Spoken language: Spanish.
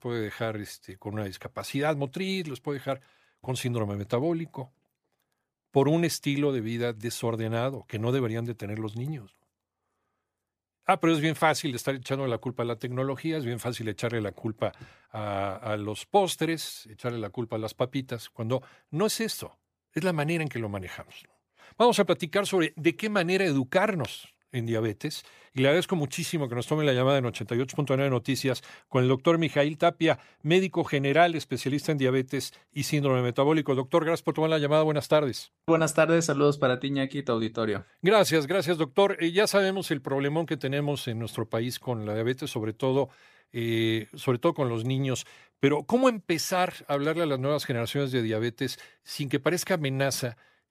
puede dejar este, con una discapacidad motriz, los puede dejar. Con síndrome metabólico, por un estilo de vida desordenado que no deberían de tener los niños. Ah, pero es bien fácil estar echando la culpa a la tecnología, es bien fácil echarle la culpa a, a los postres, echarle la culpa a las papitas, cuando no es eso, es la manera en que lo manejamos. Vamos a platicar sobre de qué manera educarnos. En diabetes y le agradezco muchísimo que nos tome la llamada en 88.9 Noticias con el doctor Mijail Tapia, médico general especialista en diabetes y síndrome metabólico. Doctor, gracias por tomar la llamada. Buenas tardes. Buenas tardes. Saludos para ti y tu auditorio. Gracias, gracias doctor. Eh, ya sabemos el problemón que tenemos en nuestro país con la diabetes, sobre todo, eh, sobre todo con los niños. Pero cómo empezar a hablarle a las nuevas generaciones de diabetes sin que parezca amenaza